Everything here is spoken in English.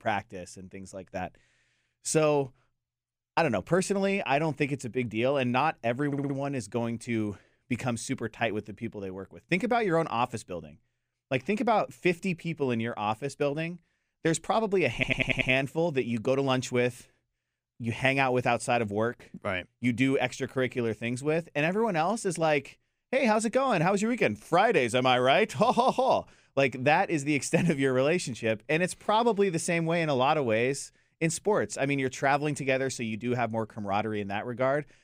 and things like that. So I don't know. Personally, I don't think it's a big deal. And not everyone is going to become super tight with the people they work with. Think about your own office building. Like think about 50 people in your office building. There's probably a handful that you go to lunch with, you hang out with outside of work. Right. You do extracurricular things with, and everyone else is like, "Hey, how's it going? How was your weekend? Fridays, am I right?" Ha ha ha. Like that is the extent of your relationship. And it's probably the same way in a lot of ways in sports. I mean, you're traveling together so you do have more camaraderie in that regard,